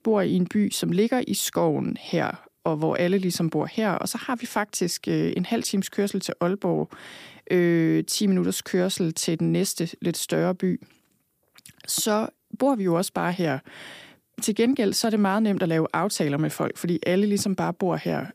bor i en by, som ligger i skoven her, og hvor alle ligesom bor her, og så har vi faktisk en halv times kørsel til Aalborg, øh, 10 minutters kørsel til den næste lidt større by. Så bor vi jo også bare her. Til gengæld så er det meget nemt at lave aftaler med folk, fordi alle ligesom bare bor her.